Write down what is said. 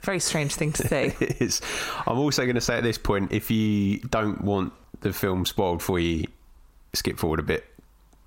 very strange thing to say. it is. I'm also going to say at this point if you don't want the film spoiled for you skip forward a bit